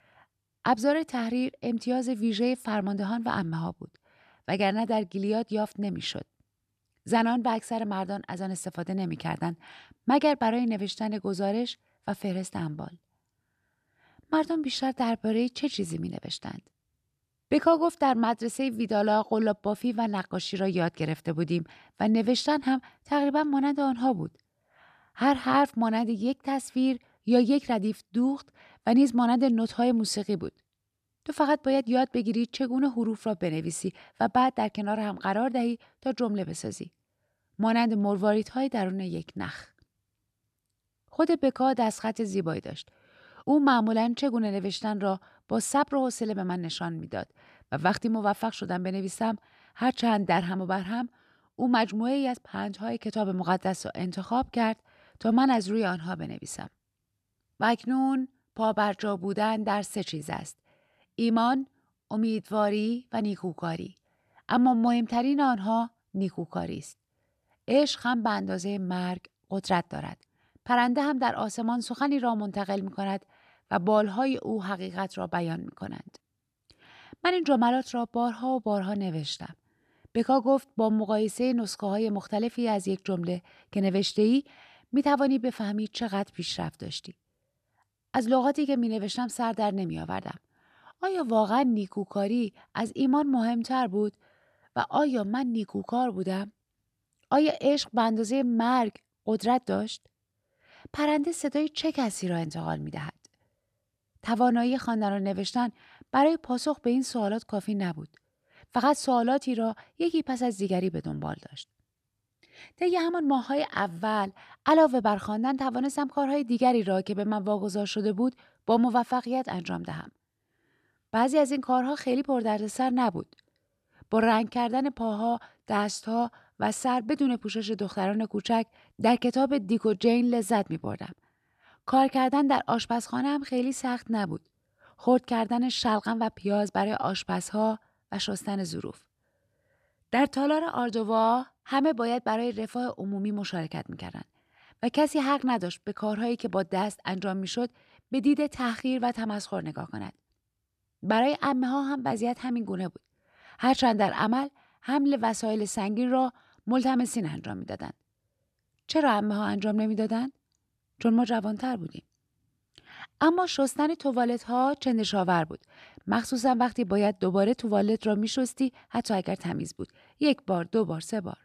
ابزار تحریر امتیاز ویژه فرماندهان و امه ها بود وگرنه در گیلیاد یافت نمیشد. زنان و اکثر مردان از آن استفاده نمیکردند، مگر برای نوشتن گزارش و فهرست انبال. مردم بیشتر درباره چه چیزی می نوشتند؟ بکا گفت در مدرسه ویدالا قلاب بافی و نقاشی را یاد گرفته بودیم و نوشتن هم تقریبا مانند آنها بود. هر حرف مانند یک تصویر یا یک ردیف دوخت و نیز مانند نوت‌های موسیقی بود. تو فقط باید یاد بگیری چگونه حروف را بنویسی و بعد در کنار هم قرار دهی تا جمله بسازی. مانند مرواریدهای درون یک نخ. خود بکا دستخط زیبایی داشت. او معمولا چگونه نوشتن را با صبر و حوصله به من نشان میداد و وقتی موفق شدم بنویسم هرچند در هم و بر هم او مجموعه ای از پنج های کتاب مقدس را انتخاب کرد تا من از روی آنها بنویسم و اکنون پا بر جا بودن در سه چیز است ایمان امیدواری و نیکوکاری اما مهمترین آنها نیکوکاری است عشق هم به اندازه مرگ قدرت دارد پرنده هم در آسمان سخنی را منتقل می کند و بالهای او حقیقت را بیان می کند. من این جملات را بارها و بارها نوشتم. بکا گفت با مقایسه نسخه های مختلفی از یک جمله که نوشته ای می توانی به چقدر پیشرفت داشتی. از لغاتی که می نوشتم سر در نمی آوردم. آیا واقعا نیکوکاری از ایمان مهمتر بود و آیا من نیکوکار بودم؟ آیا عشق به اندازه مرگ قدرت داشت؟ پرنده صدای چه کسی را انتقال می دهد؟ توانایی خواندن را نوشتن برای پاسخ به این سوالات کافی نبود. فقط سوالاتی را یکی پس از دیگری به دنبال داشت. طی همان ماه اول علاوه بر خواندن توانستم کارهای دیگری را که به من واگذار شده بود با موفقیت انجام دهم. بعضی از این کارها خیلی پردردسر نبود. با رنگ کردن پاها، دستها و سر بدون پوشش دختران کوچک در کتاب دیکو جین لذت می باردم. کار کردن در آشپزخانه هم خیلی سخت نبود. خرد کردن شلغم و پیاز برای آشپزها و شستن ظروف. در تالار آردوا همه باید برای رفاه عمومی مشارکت میکردند و کسی حق نداشت به کارهایی که با دست انجام میشد به دید تحقیر و تمسخر نگاه کند. برای امه ها هم وضعیت همین گونه بود. هرچند در عمل حمل وسایل سنگین را سینه انجام می دادن. چرا امه ها انجام نمی دادن؟ چون ما جوان تر بودیم. اما شستن توالت ها چندشاور بود. مخصوصا وقتی باید دوباره توالت را می شستی حتی اگر تمیز بود. یک بار، دو بار، سه بار.